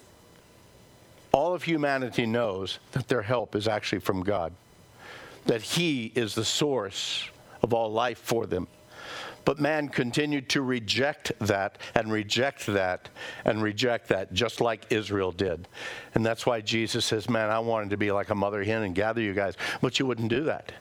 All of humanity knows that their help is actually from God. That he is the source of all life for them. But man continued to reject that and reject that and reject that, just like Israel did. And that's why Jesus says, Man, I wanted to be like a mother hen and gather you guys, but you wouldn't do that.